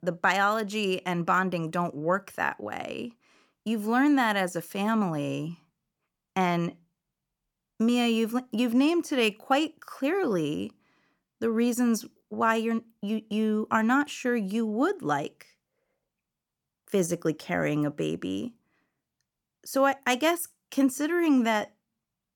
the biology and bonding don't work that way you've learned that as a family and mia you've you've named today quite clearly the reasons why you're, you you are not sure you would like Physically carrying a baby, so I, I guess considering that